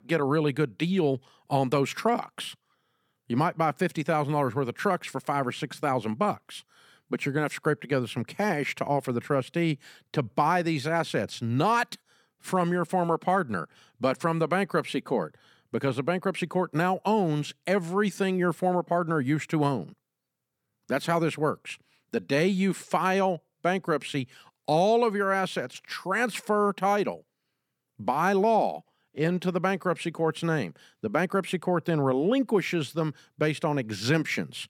get a really good deal on those trucks. You might buy $50,000 worth of trucks for 5 or 6,000 bucks, but you're going to have to scrape together some cash to offer the trustee to buy these assets, not from your former partner, but from the bankruptcy court because the bankruptcy court now owns everything your former partner used to own. That's how this works. The day you file bankruptcy, all of your assets transfer title by law, into the bankruptcy court's name. The bankruptcy court then relinquishes them based on exemptions